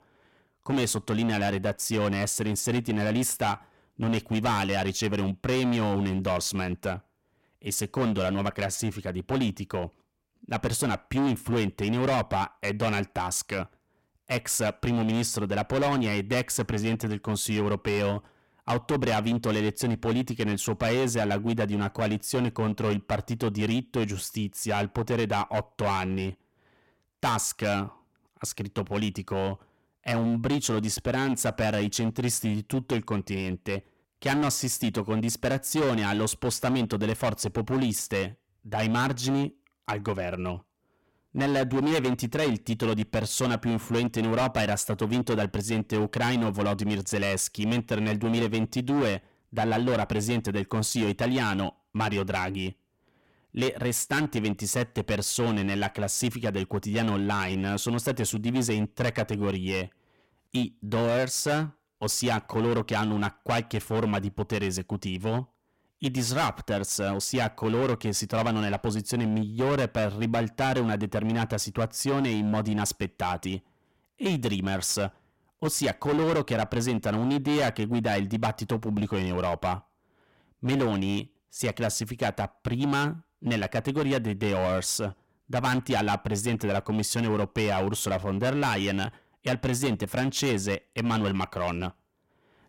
Come sottolinea la redazione, essere inseriti nella lista non equivale a ricevere un premio o un endorsement. E secondo la nuova classifica di Politico, la persona più influente in Europa è Donald Tusk, ex primo ministro della Polonia ed ex presidente del Consiglio europeo. A ottobre ha vinto le elezioni politiche nel suo Paese alla guida di una coalizione contro il Partito Diritto e Giustizia, al potere da otto anni. Tusk, ha scritto politico, è un briciolo di speranza per i centristi di tutto il continente, che hanno assistito con disperazione allo spostamento delle forze populiste dai margini al governo. Nel 2023 il titolo di persona più influente in Europa era stato vinto dal presidente ucraino Volodymyr Zelensky, mentre nel 2022 dall'allora presidente del Consiglio italiano Mario Draghi. Le restanti 27 persone nella classifica del quotidiano online sono state suddivise in tre categorie. I doers, ossia coloro che hanno una qualche forma di potere esecutivo, i disruptors, ossia coloro che si trovano nella posizione migliore per ribaltare una determinata situazione in modi inaspettati, e i dreamers, ossia coloro che rappresentano un'idea che guida il dibattito pubblico in Europa. Meloni si è classificata prima nella categoria dei The Oars, davanti alla Presidente della Commissione europea Ursula von der Leyen e al Presidente francese Emmanuel Macron.